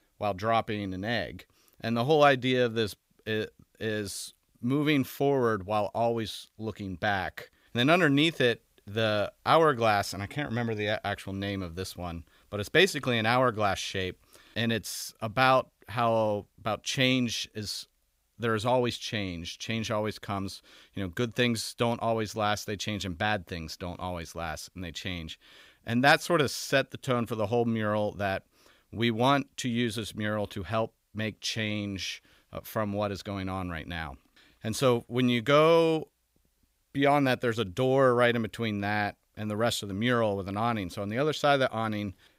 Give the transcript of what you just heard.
while dropping an egg. And the whole idea of this is moving forward while always looking back. And then underneath it the hourglass and I can't remember the actual name of this one, but it's basically an hourglass shape and it's about how about change is there's is always change. Change always comes, you know, good things don't always last, they change and bad things don't always last and they change. And that sort of set the tone for the whole mural that we want to use this mural to help make change from what is going on right now. And so, when you go beyond that, there's a door right in between that and the rest of the mural with an awning. So, on the other side of the awning